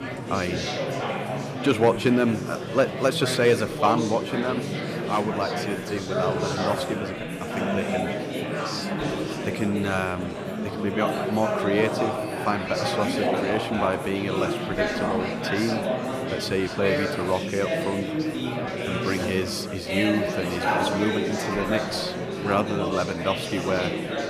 I mean, just watching them, let, let's just say as a fan watching them, I would like to see the team without Lewandowski because I think they can they can um, they can be more creative find better source of creation by being a less predictable team let's say you play Vitor Roque up front and bring his his youth and his, his movement into the mix rather than Lewandowski where